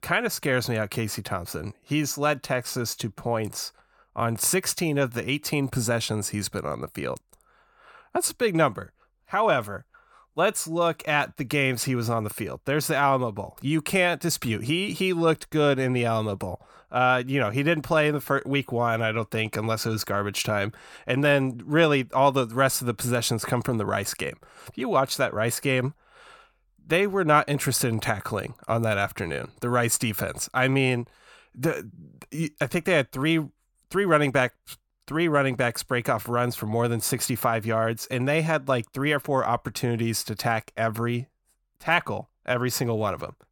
kind of scares me out Casey Thompson. He's led Texas to points on 16 of the 18 possessions he's been on the field. That's a big number. However, Let's look at the games he was on the field. There's the Alamo Bowl. You can't dispute. He he looked good in the Alamo Bowl. Uh you know, he didn't play in the first week one, I don't think unless it was garbage time. And then really all the rest of the possessions come from the Rice game. you watch that Rice game? They were not interested in tackling on that afternoon. The Rice defense. I mean, the I think they had three three running backs three running backs break off runs for more than 65 yards and they had like three or four opportunities to tack every tackle every single one of them